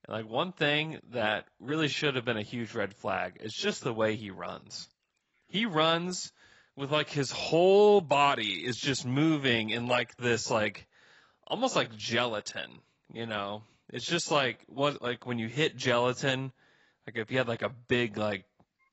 And like, one thing that really should have been a huge red flag is just the way he runs. He runs with like his whole body is just moving in like this like almost like gelatin, you know. It's just like what like when you hit gelatin, like if you had like a big like